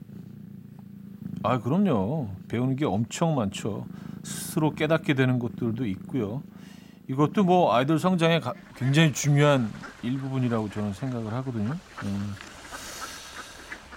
아, 그럼요. 배우는 게 엄청 많죠. 스스로 깨닫게 되는 것들도 있고요. 이것도 뭐 아이돌 성장에 가, 굉장히 중요한 일부분이라고 저는 생각을 하거든요. 음.